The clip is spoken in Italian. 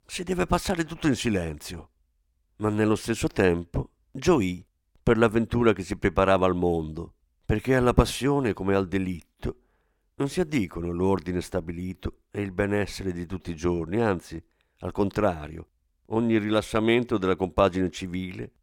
Si deve passare tutto in silenzio. Ma nello stesso tempo, gioì per l'avventura che si preparava al mondo, perché alla passione, come al delitto, non si addicono l'ordine stabilito e il benessere di tutti i giorni, anzi, al contrario, ogni rilassamento della compagine civile,